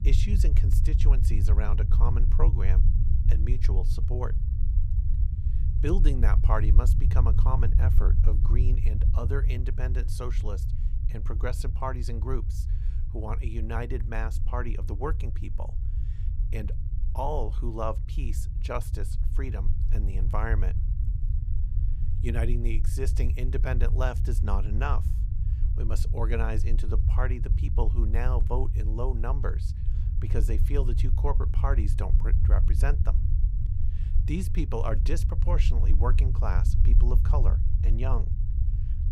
issues and constituencies around a common program and mutual support. Building that party must become a common effort of Green and other independent socialist and progressive parties and groups who want a united mass party of the working people and all who love peace, justice, freedom, and the environment. Uniting the existing independent left is not enough. We must organize into the party the people who now vote in low numbers because they feel the two corporate parties don't represent them. These people are disproportionately working class, people of color, and young.